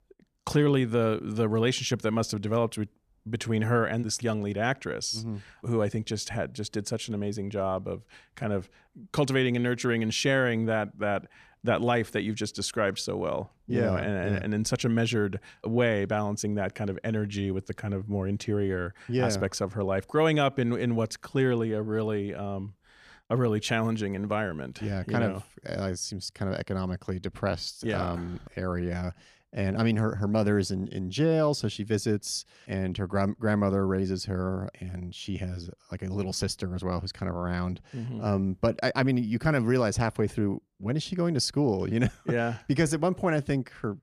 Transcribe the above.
Clearly, the the relationship that must have developed re- between her and this young lead actress, mm-hmm. who I think just had just did such an amazing job of kind of cultivating and nurturing and sharing that that that life that you've just described so well, yeah, you know, and, yeah. And, and in such a measured way, balancing that kind of energy with the kind of more interior yeah. aspects of her life, growing up in in what's clearly a really um, a really challenging environment, yeah, kind you of know? It seems kind of economically depressed, yeah. um, area. And I mean, her, her mother is in, in jail, so she visits, and her gr- grandmother raises her, and she has like a little sister as well, who's kind of around. Mm-hmm. Um, but I, I mean, you kind of realize halfway through when is she going to school? You know, yeah, because at one point I think her